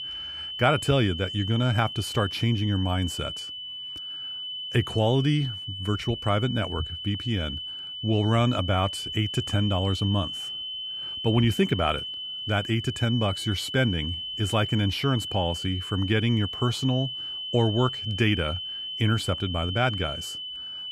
Gotta tell you that you're gonna have to start changing your mindsets. A quality virtual private network (VPN) will run about eight to ten dollars a month. But when you think about it, that eight to ten bucks you're spending is like an insurance policy from getting your personal. Or work data intercepted by the bad guys.